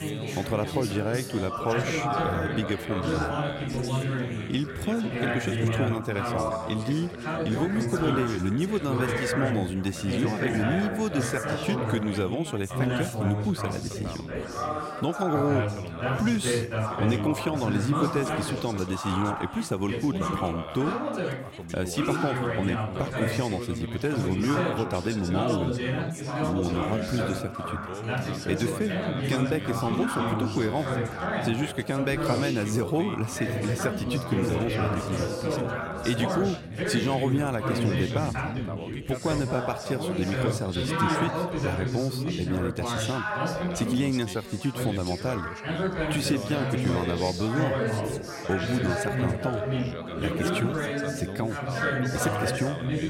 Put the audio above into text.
entre l'approche directe ou l'approche euh, big up front design. Il prône quelque chose que je trouve intéressant. Il dit, il vaut mieux corréler le niveau d'investissement dans une décision avec le niveau de certitude que nous avons sur les facteurs qui nous poussent à la décision. Donc en gros, plus on est confiant dans les hypothèses qui sous-tendent la décision et plus ça vaut le coup de la prendre tôt. Euh, si par contre on n'est pas confiant dans ces hypothèses, il vaut mieux retarder le moment où... Où on aura plus de certitude. Et de fait, Kahnbeck et Sandro sont plutôt cohérents. C'est juste que Kahnbeck ramène à zéro la certitude que nous avons sur les décisions. Et du coup, si j'en reviens à la question de départ, pourquoi ne pas partir sur des microservices tout de suite La réponse, eh bien, elle est assez simple. C'est qu'il y a une incertitude fondamentale. Tu sais bien que tu vas en avoir besoin. Au bout d'un certain temps, la question, c'est quand Et cette question,